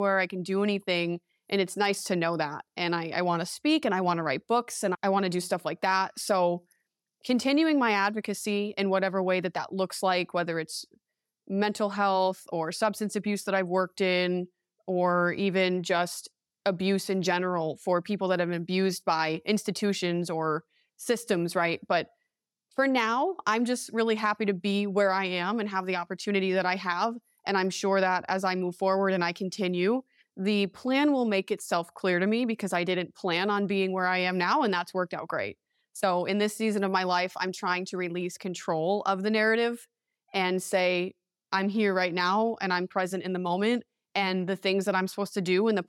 i can do anything and it's nice to know that and i, I want to speak and i want to write books and i want to do stuff like that so continuing my advocacy in whatever way that that looks like whether it's mental health or substance abuse that i've worked in or even just abuse in general for people that have been abused by institutions or systems right but for now, I'm just really happy to be where I am and have the opportunity that I have. And I'm sure that as I move forward and I continue, the plan will make itself clear to me because I didn't plan on being where I am now, and that's worked out great. So, in this season of my life, I'm trying to release control of the narrative and say, I'm here right now and I'm present in the moment, and the things that I'm supposed to do and the